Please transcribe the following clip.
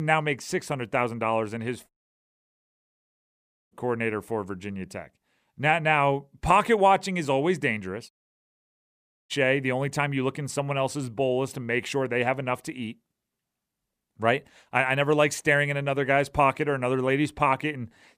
now makes $600,000 in his defensive coordinator for Virginia Tech. Now, now pocket watching is always dangerous, cliche the only time you look in someone else's bowl is to make sure they have enough to eat. Right. I, I never like staring in another guy's pocket or another lady's pocket and